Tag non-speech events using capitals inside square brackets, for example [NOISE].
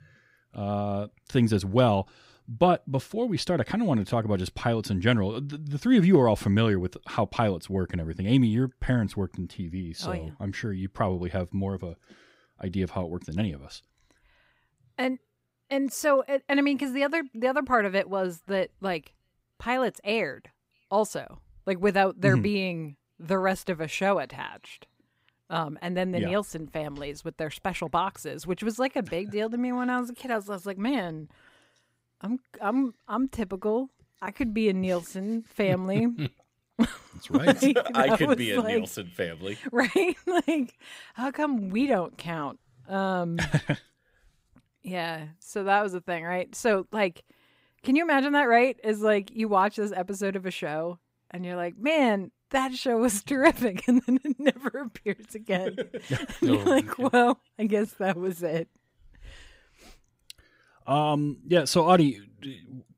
things as well. But before we start, I kind of want to talk about just pilots in general. The, the three of you are all familiar with how pilots work and everything. Amy, your parents worked in TV, so oh, yeah. I'm sure you probably have more of a idea of how it worked than any of us. And and so and I mean, because the other the other part of it was that like pilots aired also like without there mm-hmm. being the rest of a show attached. Um, and then the yeah. Nielsen families with their special boxes, which was like a big [LAUGHS] deal to me when I was a kid. I was, I was like, man i'm i'm i'm typical i could be a nielsen family that's right [LAUGHS] like, that i could was, be a like, nielsen family right like how come we don't count um [LAUGHS] yeah so that was a thing right so like can you imagine that right is like you watch this episode of a show and you're like man that show was terrific and then it never appears again [LAUGHS] and you're oh, like yeah. well i guess that was it um. Yeah. So, Audie,